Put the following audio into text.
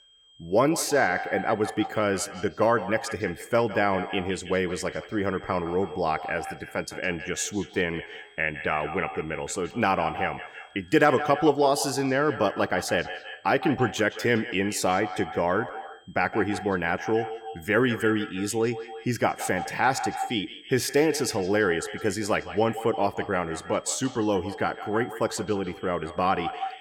one sack and that was because the guard next to him fell down in his way it was like a 300 pound roadblock as the defensive end just swooped in and uh, went up the middle so not on him he did have a couple of losses in there but like i said i can project him inside to guard back where he's more natural very very easily he's got fantastic feet his stance is hilarious because he's like one foot off the ground his butt super low he's got great flexibility throughout his body